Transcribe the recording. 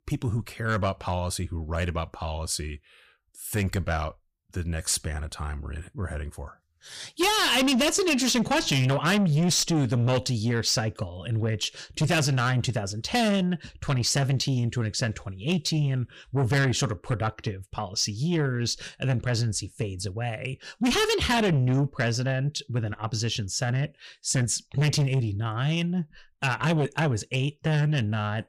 people who care about policy, who write about policy, think about the next span of time we're in, we're heading for? Yeah, I mean that's an interesting question. You know, I'm used to the multi-year cycle in which 2009, 2010, 2017, to an extent 2018 were very sort of productive policy years, and then presidency fades away. We haven't had a new president with an opposition senate since 1989. Uh, I was I was eight then, and not